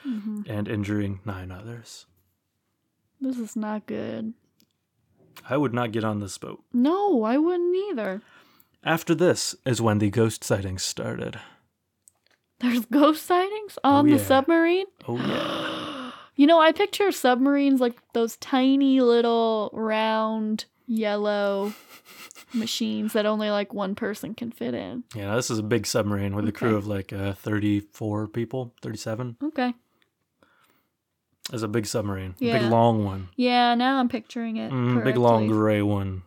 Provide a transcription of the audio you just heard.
and injuring nine others. This is not good. I would not get on this boat. No, I wouldn't either. After this is when the ghost sightings started. There's ghost sightings on oh, yeah. the submarine? Oh, yeah. You know, I picture submarines like those tiny little round yellow machines that only like one person can fit in. Yeah, this is a big submarine with okay. a crew of like uh, 34 people, 37. Okay. It's a big submarine. Yeah. A big long one. Yeah, now I'm picturing it. Mm, correctly. Big long gray one.